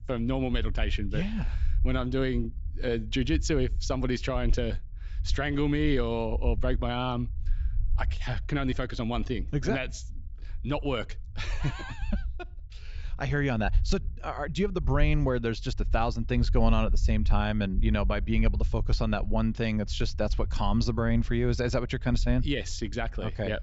from normal meditation. But yeah. when I'm doing uh, Jiu Jitsu, if somebody's trying to strangle me or, or break my arm, I can only focus on one thing, exactly. and that's not work. I hear you on that. So, do you have the brain where there's just a thousand things going on at the same time? And you know, by being able to focus on that one thing, it's just that's what calms the brain for you. Is is that what you're kind of saying? Yes, exactly. Okay.